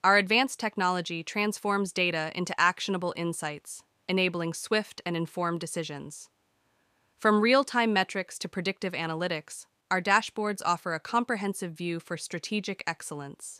Our advanced technology transforms data into actionable insights, enabling swift and informed decisions. From real time metrics to predictive analytics, our dashboards offer a comprehensive view for strategic excellence.